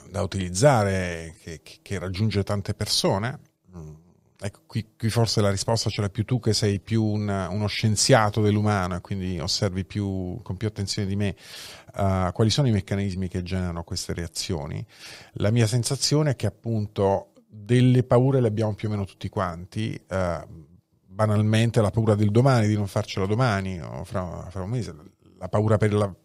da utilizzare, che, che raggiunge tante persone? Ecco, qui forse la risposta ce l'hai più tu che sei più una, uno scienziato dell'umano e quindi osservi più, con più attenzione di me uh, quali sono i meccanismi che generano queste reazioni. La mia sensazione è che appunto delle paure le abbiamo più o meno tutti quanti, uh, banalmente la paura del domani, di non farcela domani, o fra, fra un mese, la paura per la